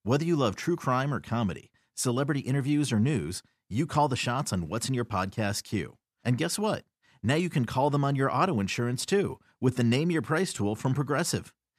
Whether you love true crime or comedy, celebrity interviews or news, you call the shots on What's in Your Podcast queue. And guess what? now you can call them on your auto insurance too with the name your price tool from progressive